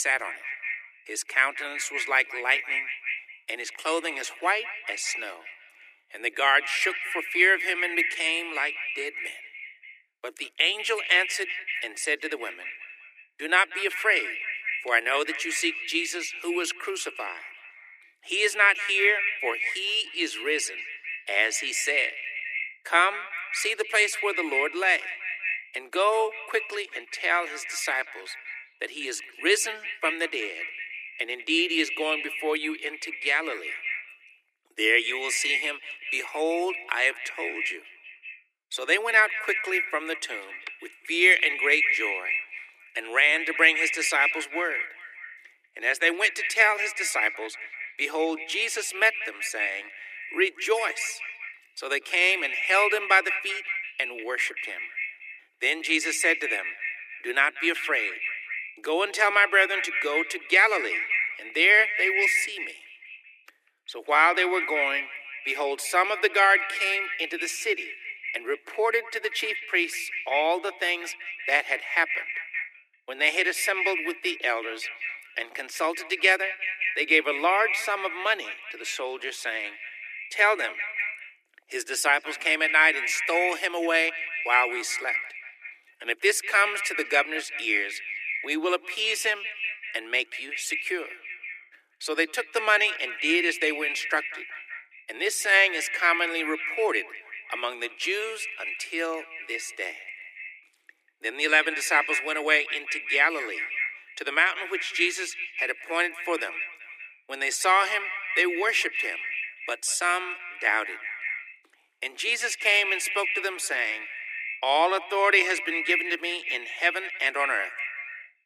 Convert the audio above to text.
on it. His countenance was like lightning, and his clothing as white as snow. And the guards shook for fear of him and became like dead men. But the angel answered and said to the women, Do not be afraid, for I know that you seek Jesus who was crucified. He is not here, for he is risen, as he said. Come, see the place where the Lord lay. And go quickly and tell his disciples that he is risen from the dead, and indeed he is going before you into Galilee. There you will see him. Behold, I have told you. So they went out quickly from the tomb with fear and great joy, and ran to bring his disciples word. And as they went to tell his disciples, behold, Jesus met them, saying, Rejoice! So they came and held him by the feet and worshiped him. Then Jesus said to them, Do not be afraid. Go and tell my brethren to go to Galilee, and there they will see me. So while they were going, behold, some of the guard came into the city and reported to the chief priests all the things that had happened. When they had assembled with the elders and consulted together, they gave a large sum of money to the soldiers, saying, Tell them, his disciples came at night and stole him away while we slept. And if this comes to the governor's ears, we will appease him and make you secure. So they took the money and did as they were instructed. And this saying is commonly reported among the Jews until this day. Then the eleven disciples went away into Galilee, to the mountain which Jesus had appointed for them. When they saw him, they worshipped him, but some doubted. And Jesus came and spoke to them, saying, all authority has been given to me in heaven and on earth.